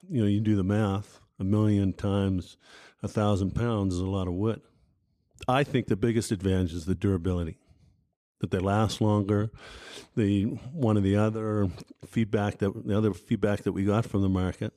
You know, you do the math, a million times 1,000 pounds is a lot of wood. I think the biggest advantage is the durability, that they last longer. The, one of the other feedback that, the other feedback that we got from the market